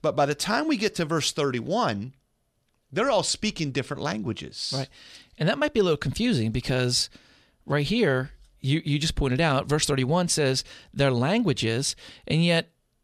But by the time we get to verse 31, they're all speaking different languages. Right. And that might be a little confusing because right here, you, you just pointed out, verse 31 says their languages, and yet